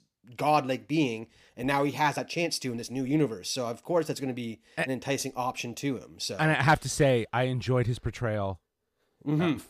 god like being and now he has that chance to in this new universe, so of course that's going to be an enticing option to him. So, and I have to say, I enjoyed his portrayal um, mm-hmm.